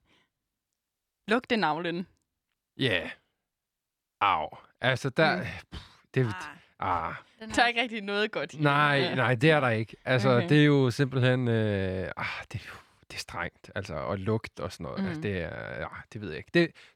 luk det navlen. Ja. Yeah. Au. Altså der, mm. pff, det det ah. Ah. Den tager ikke rigtig noget godt. Her. Nej, nej, det er der ikke. Altså, okay. det er jo simpelthen... Øh, ah, det, er jo, det, er strengt, altså, og lugt og sådan noget. Mm-hmm. Altså, det, er, ah, det ved jeg ikke. Det,